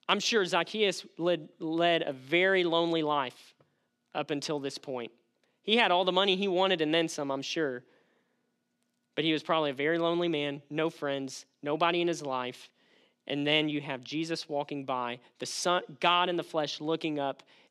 i'm sure zacchaeus led, led a very lonely life up until this point he had all the money he wanted and then some i'm sure but he was probably a very lonely man no friends nobody in his life and then you have jesus walking by the sun god in the flesh looking up